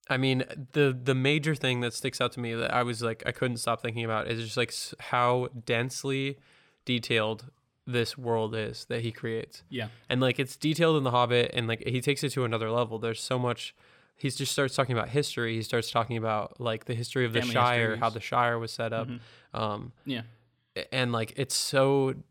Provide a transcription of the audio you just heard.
I mean, the, the major thing that sticks out to me that I was like, I couldn't stop thinking about is just like s- how densely detailed this world is that he creates. Yeah. And like, it's detailed in the Hobbit and like, he takes it to another level. There's so much, He just starts talking about history. He starts talking about like the history of the Family Shire, histories. how the Shire was set up. Mm-hmm. Um, yeah and like it's so